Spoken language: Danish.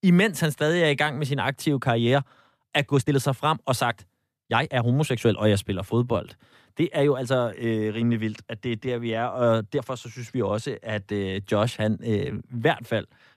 imens han stadig er i gang med sin aktive karriere, at gå stillet sig frem og sagt, jeg er homoseksuel, og jeg spiller fodbold. Det er jo altså øh, rimelig vildt, at det er der, vi er, og derfor så synes vi også, at øh, Josh, han øh, i hvert fald